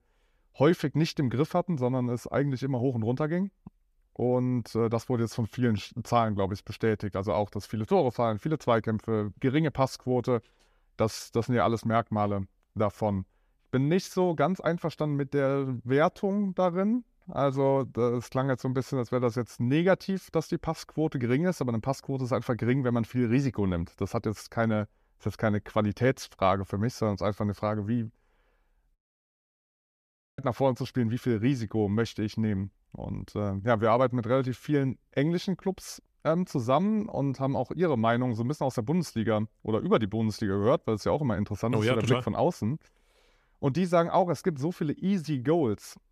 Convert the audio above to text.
häufig nicht im Griff hatten, sondern es eigentlich immer hoch und runter ging. Und äh, das wurde jetzt von vielen Zahlen, glaube ich, bestätigt, also auch, dass viele Tore fallen, viele Zweikämpfe, geringe Passquote, das das sind ja alles Merkmale davon. Ich bin nicht so ganz einverstanden mit der Wertung darin. Also, es klang jetzt so ein bisschen, als wäre das jetzt negativ, dass die Passquote gering ist, aber eine Passquote ist einfach gering, wenn man viel Risiko nimmt. Das hat jetzt keine ist keine Qualitätsfrage für mich, sondern es ist einfach eine Frage, wie bereit, nach vorne zu spielen, wie viel Risiko möchte ich nehmen. Und äh, ja, wir arbeiten mit relativ vielen englischen Clubs äh, zusammen und haben auch ihre Meinung so ein bisschen aus der Bundesliga oder über die Bundesliga gehört, weil es ja auch immer interessant ist, oh, ja, ja, der total. Blick von außen. Und die sagen auch, es gibt so viele Easy Goals